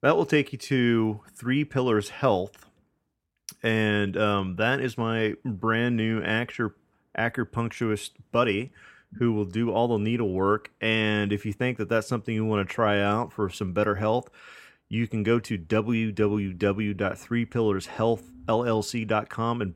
that will take you to three pillars health and um, that is my brand new ac- acupuncturist buddy who will do all the needlework and if you think that that's something you want to try out for some better health you can go to www.3pillarshealthllc.com and